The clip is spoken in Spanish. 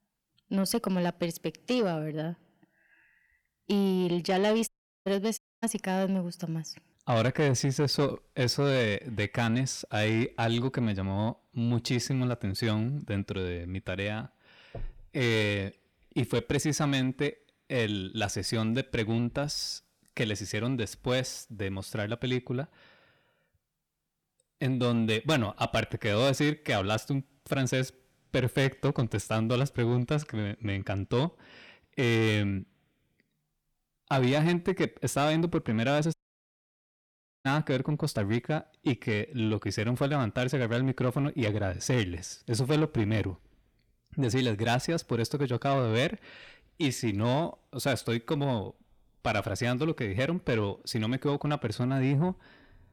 No sé, como la perspectiva, ¿verdad? Y ya la he visto tres veces más y cada vez me gusta más. Ahora que decís eso eso de, de canes, hay algo que me llamó muchísimo la atención dentro de mi tarea. Eh, y fue precisamente el, la sesión de preguntas. Que les hicieron después de mostrar la película, en donde, bueno, aparte, quedó decir que hablaste un francés perfecto contestando a las preguntas, que me, me encantó. Eh, había gente que estaba viendo por primera vez esta nada que ver con Costa Rica y que lo que hicieron fue levantarse, agarrar el micrófono y agradecerles. Eso fue lo primero. Decirles gracias por esto que yo acabo de ver y si no, o sea, estoy como. Parafraseando lo que dijeron, pero si no me equivoco una persona, dijo,